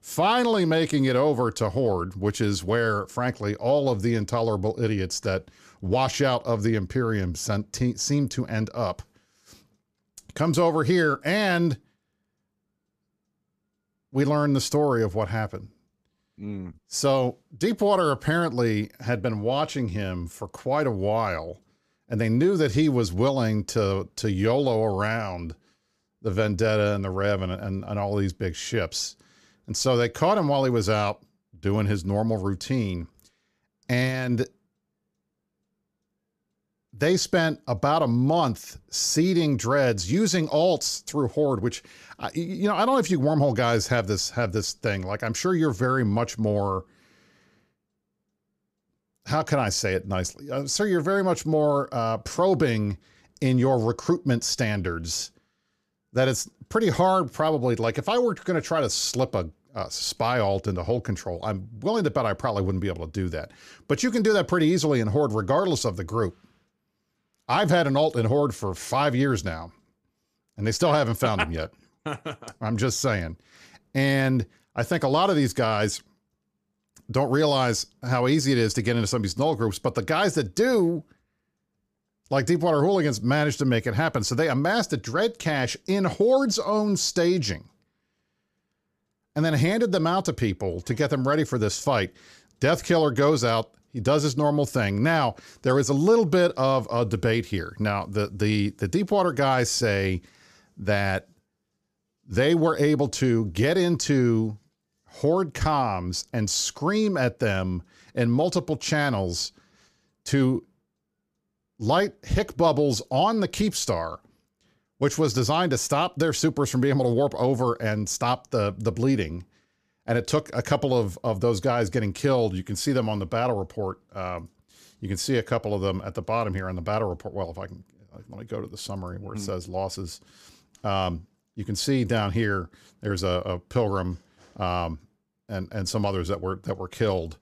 finally making it over to Horde, which is where, frankly, all of the intolerable idiots that wash out of the Imperium seem to end up. Comes over here, and we learn the story of what happened. Mm. So Deepwater apparently had been watching him for quite a while. And they knew that he was willing to to yolo around the Vendetta and the Rev and and and all these big ships, and so they caught him while he was out doing his normal routine, and they spent about a month seeding Dreads using Alts through Horde, which, you know, I don't know if you Wormhole guys have this have this thing. Like I'm sure you're very much more how can i say it nicely uh, sir you're very much more uh, probing in your recruitment standards that it's pretty hard probably like if i were going to try to slip a, a spy alt into hold control i'm willing to bet i probably wouldn't be able to do that but you can do that pretty easily in horde regardless of the group i've had an alt in horde for five years now and they still haven't found him yet i'm just saying and i think a lot of these guys don't realize how easy it is to get into somebody's null groups, but the guys that do, like Deepwater Hooligans, managed to make it happen. So they amassed a dread cash in hordes, own staging, and then handed them out to people to get them ready for this fight. Death Killer goes out; he does his normal thing. Now there is a little bit of a debate here. Now the the the Deepwater guys say that they were able to get into horde comms and scream at them in multiple channels to light hick bubbles on the keep star which was designed to stop their supers from being able to warp over and stop the the bleeding and it took a couple of of those guys getting killed you can see them on the battle report um, you can see a couple of them at the bottom here on the battle report well if i can let me go to the summary where it mm-hmm. says losses um, you can see down here there's a, a pilgrim um, and, and some others that were that were killed